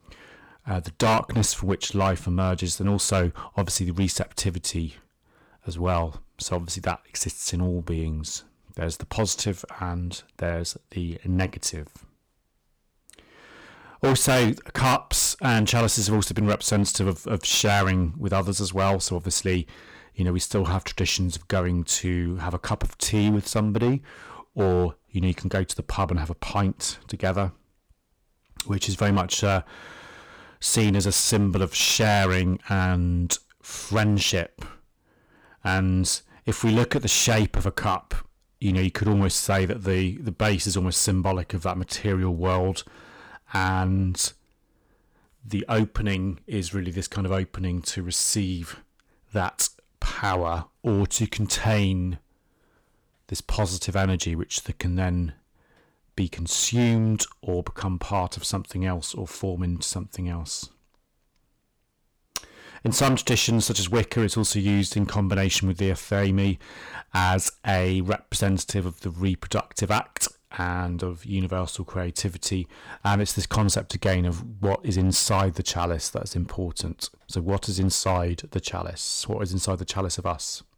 Uh, The darkness for which life emerges, and also obviously the receptivity as well. So, obviously, that exists in all beings. There's the positive and there's the negative. Also, cups and chalices have also been representative of of sharing with others as well. So, obviously, you know, we still have traditions of going to have a cup of tea with somebody, or you know, you can go to the pub and have a pint together, which is very much. uh, seen as a symbol of sharing and friendship and if we look at the shape of a cup you know you could almost say that the the base is almost symbolic of that material world and the opening is really this kind of opening to receive that power or to contain this positive energy which that can then be consumed or become part of something else, or form into something else. In some traditions, such as Wicca, it's also used in combination with the athame as a representative of the reproductive act and of universal creativity. And it's this concept again of what is inside the chalice that's important. So, what is inside the chalice? What is inside the chalice of us?